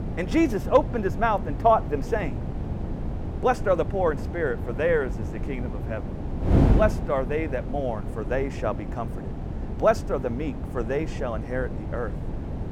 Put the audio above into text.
And Jesus opened his mouth and taught them, saying, Blessed are the poor in spirit, for theirs is the kingdom of heaven. Blessed are they that mourn, for they shall be comforted. Blessed are the meek, for they shall inherit the earth.